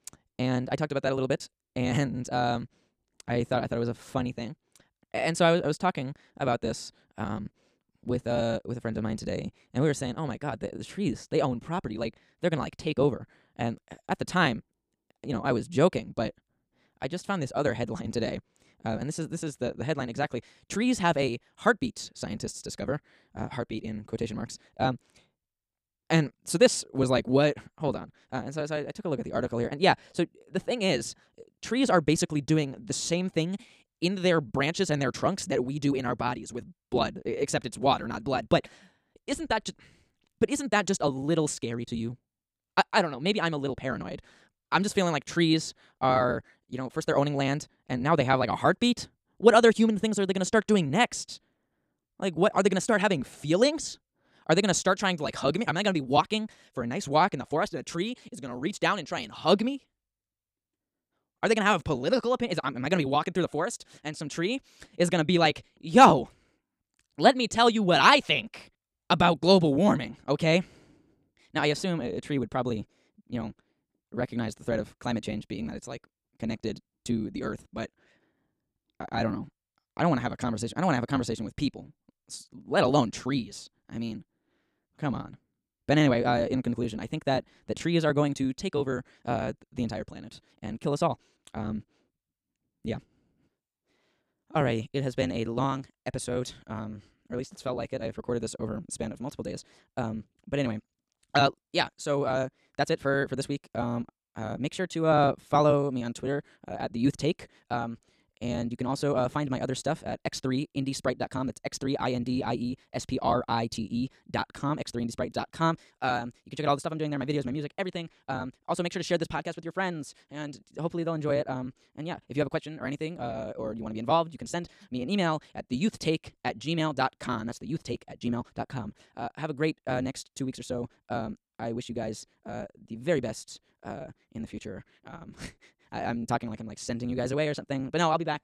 and i talked about that a little bit and um, I thought I thought it was a funny thing. And so I was I was talking about this um, with uh with a friend of mine today and we were saying, "Oh my god, the, the trees, they own property like they're going to like take over." And at the time, you know, I was joking, but I just found this other headline today. Uh, and this is this is the, the headline exactly. Trees have a heartbeat, scientists discover. Uh, heartbeat in quotation marks, um, and so this was like, what? Hold on. Uh, and so, so I, I took a look at the article here, and yeah. So the thing is, trees are basically doing the same thing in their branches and their trunks that we do in our bodies with blood except it's water not blood but isn't that just but isn't that just a little scary to you I I don't know maybe I'm a little paranoid I'm just feeling like trees are you know first they're owning land and now they have like a heartbeat what other human things are they going to start doing next like what are they going to start having feelings are they gonna start trying to like hug me? Am I gonna be walking for a nice walk in the forest, and a tree is gonna reach down and try and hug me? Are they gonna have political opinion? Is it, um, am I gonna be walking through the forest, and some tree is gonna be like, "Yo, let me tell you what I think about global warming," okay? Now, I assume a tree would probably, you know, recognize the threat of climate change being that it's like connected to the earth, but I, I don't know. I don't want to have a conversation. I don't want to have a conversation with people, let alone trees. I mean, come on. But anyway, uh, in conclusion, I think that that trees are going to take over uh, the entire planet and kill us all. um yeah alright it has been a long episode um or at least it's felt like it i've recorded this over the span of multiple days um but anyway uh yeah so uh that's it for for this week um. Uh, make sure to uh, follow me on Twitter uh, at The Youth Take. Um, and you can also uh, find my other stuff at x3indiesprite.com. That's x3indiesprite.com. x3indiesprite.com. Um, you can check out all the stuff I'm doing there my videos, my music, everything. Um, also, make sure to share this podcast with your friends and hopefully they'll enjoy it. Um, and yeah, if you have a question or anything uh, or you want to be involved, you can send me an email at take at gmail.com. That's theyouthtake at gmail.com. Uh, have a great uh, next two weeks or so. Um, I wish you guys uh, the very best uh, in the future. Um. I, i'm talking like i'm like sending you guys away or something but no i'll be back